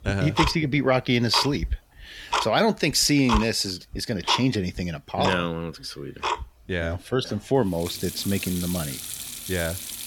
He thinks he could beat Rocky in his sleep. So I don't think seeing this is, is going to change anything in Apollo. No, I don't think so either. Yeah. First and foremost, it's making the money. Yeah.